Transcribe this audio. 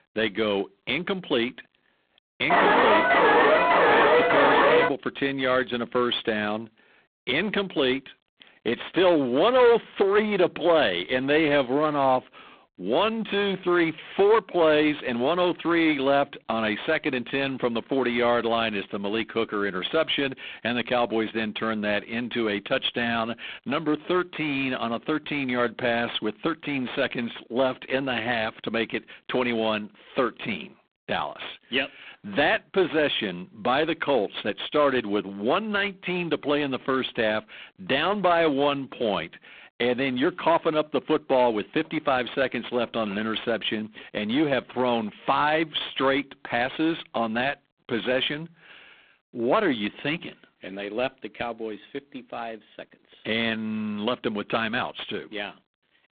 They go incomplete, incomplete, pass to Paris Campbell for 10 yards and a first down, incomplete. It's still 103 to play, and they have run off. One, two, three, four plays, and 103 left on a second and 10 from the 40 yard line is the Malik Hooker interception. And the Cowboys then turn that into a touchdown. Number 13 on a 13 yard pass with 13 seconds left in the half to make it 21 13. Dallas. Yep. That possession by the Colts that started with 119 to play in the first half, down by one point. And then you're coughing up the football with 55 seconds left on an interception and you have thrown five straight passes on that possession. What are you thinking? And they left the Cowboys 55 seconds and left them with timeouts too. Yeah.